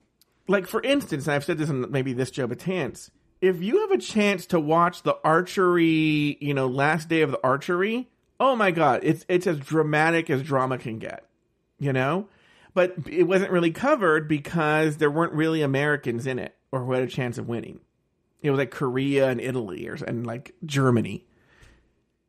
like for instance, and I've said this on maybe this Joe Batance, if you have a chance to watch the archery, you know, last day of the archery. Oh my god, it's it's as dramatic as drama can get, you know. But it wasn't really covered because there weren't really Americans in it or who had a chance of winning. It was like Korea and Italy or, and like Germany.